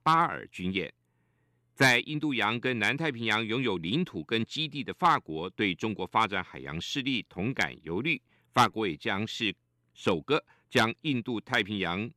巴尔军演。在印度洋跟南太平洋拥有领土跟基地的法国，对中国发展海洋势力同感忧虑。法国也将是首个将印度太平洋